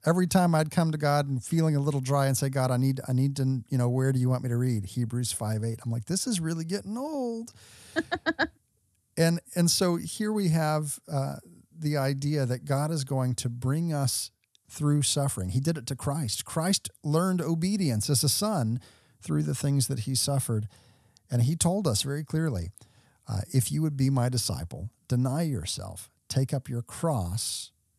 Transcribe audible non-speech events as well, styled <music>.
every time i'd come to god and feeling a little dry and say god i need i need to you know where do you want me to read hebrews 5.8 i'm like this is really getting old <laughs> And, and so here we have uh, the idea that God is going to bring us through suffering. He did it to Christ. Christ learned obedience as a son through the things that he suffered. And he told us very clearly uh, if you would be my disciple, deny yourself, take up your cross,